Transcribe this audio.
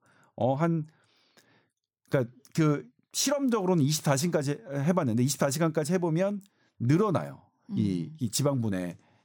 어, 한, 그러니까 그, 실험적으로는 24시간까지 해봤는데 24시간까지 해보면 늘어나요. 음. 이, 이 지방분해.